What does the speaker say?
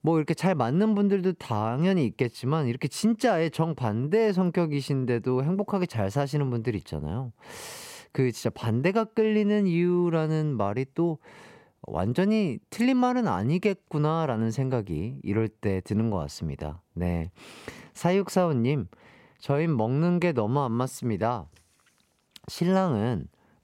뭐 이렇게 잘 맞는 분들도 당연히 있겠지만 이렇게 진짜의 정 반대 의 성격이신데도 행복하게 잘 사시는 분들이 있잖아요. 그 진짜 반대가 끌리는 이유라는 말이 또 완전히 틀린 말은 아니겠구나라는 생각이 이럴 때 드는 것 같습니다. 네, 사육사오님. 저희 먹는 게 너무 안 맞습니다. 신랑은